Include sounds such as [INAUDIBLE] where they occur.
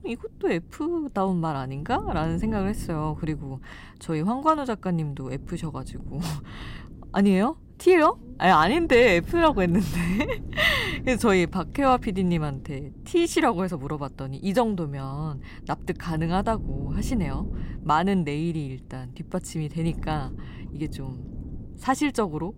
이것도 F다운 말 아닌가? 라는 생각을 했어요. 그리고 저희 황관우 작가님도 F셔가지고, [LAUGHS] 아니에요? T요? 아, 니 아닌데 F라고 했는데. 그래서 저희 박혜화 PD님한테 T시라고 해서 물어봤더니 이 정도면 납득 가능하다고 하시네요. 많은 내일이 일단 뒷받침이 되니까 이게 좀 사실적으로